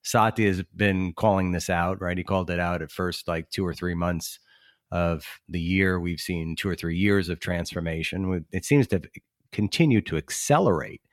Satya has been calling this out right he called it out at first like two or three months of the year we've seen two or three years of transformation it seems to continue to accelerate